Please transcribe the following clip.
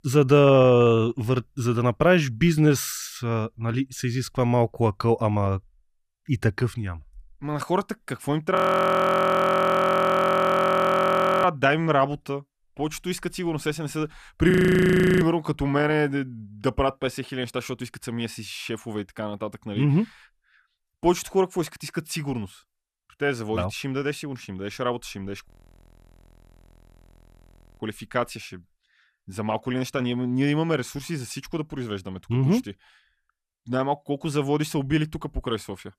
за да за да направиш бизнес, нали, се изисква малко акъл, ама и такъв няма. Ма на хората, какво им трябва дай им работа, повечето искат сигурност. Примерно, като мен е да правят 50 хиляди неща, защото искат самия си шефове и така нататък. Нали. Mm-hmm. Повечето хора, какво искат искат сигурност. Те заводите no. ще им дадеш сигурност, ще им дадеш работа, ще им дадеш квалификация. Ще... За малко ли неща, ние, ние имаме ресурси за всичко да произвеждаме тук mm-hmm най малко колко заводи са убили тук покрай София.